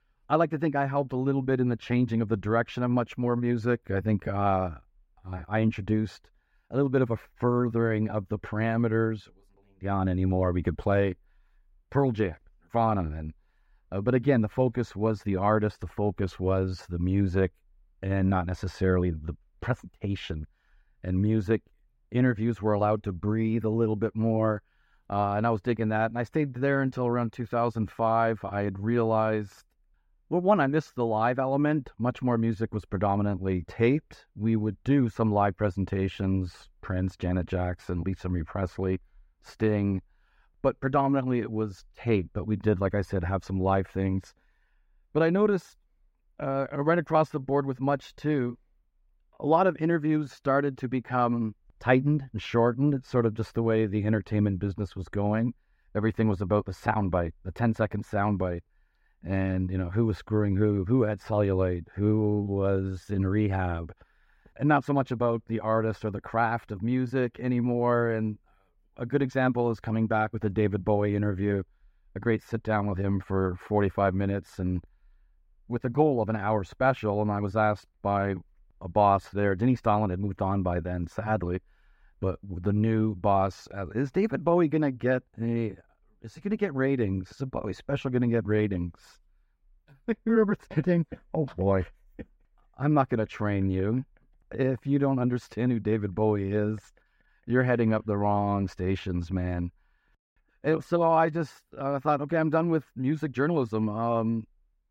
I like to think I helped a little bit in the changing of the direction of much more music. I think uh, I, I introduced a little bit of a furthering of the parameters. It wasn't leaned on anymore. We could play Pearl Jam, Fawn and uh, But again, the focus was the artist, the focus was the music, and not necessarily the. Presentation and music interviews were allowed to breathe a little bit more. Uh, and I was digging that and I stayed there until around 2005. I had realized well, one, I missed the live element. Much more music was predominantly taped. We would do some live presentations Prince, Janet Jackson, Lisa Marie Presley, Sting, but predominantly it was taped. But we did, like I said, have some live things. But I noticed uh, right across the board with much too a lot of interviews started to become tightened and shortened it's sort of just the way the entertainment business was going everything was about the soundbite the 10 second soundbite and you know who was screwing who who had cellulite, who was in rehab and not so much about the artist or the craft of music anymore and a good example is coming back with a david bowie interview a great sit down with him for 45 minutes and with a goal of an hour special and i was asked by a boss there denny stalin had moved on by then sadly but the new boss is david bowie gonna get a, is he gonna get ratings is a bowie special gonna get ratings you remember sitting oh boy i'm not gonna train you if you don't understand who david bowie is you're heading up the wrong stations man and so i just i uh, thought okay i'm done with music journalism um